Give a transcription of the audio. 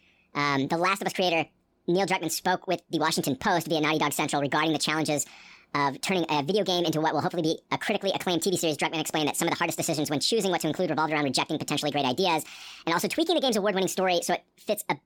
um, the Last of Us creator, Neil Druckmann, spoke with the Washington Post via Naughty Dog Central regarding the challenges. Of turning a video game into what will hopefully be a critically acclaimed TV series, Drugman Explained that some of the hardest decisions when choosing what to include revolved around rejecting potentially great ideas and also tweaking the game's award-winning story so it fits a